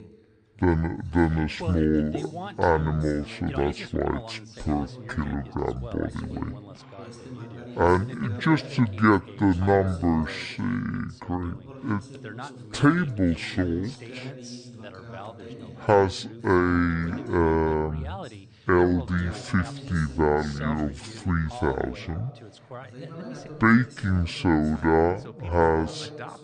Than than a small animal, so that's why it's per kilogram body weight. And just to get the numbers uh, correct, it, table salt has a um, LD50 value of 3,000. Baking soda has